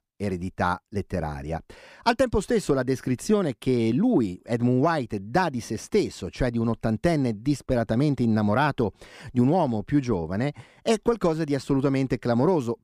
eredità letteraria. Al tempo stesso la descrizione che lui, Edmund White, dà di se stesso, cioè di un ottantenne disperatamente innamorato di un uomo più giovane, è qualcosa di assolutamente clamoroso,